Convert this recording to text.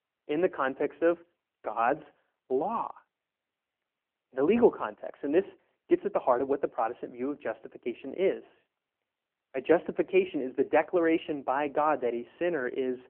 In the context of God's law, in a legal context. And this it's at the heart of what the Protestant view of justification is. A justification is the declaration by God that a sinner is